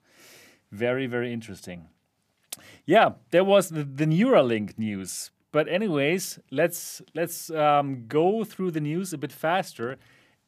Very very interesting. Yeah, there was the, the Neuralink news, but anyways, let's let's um, go through the news a bit faster,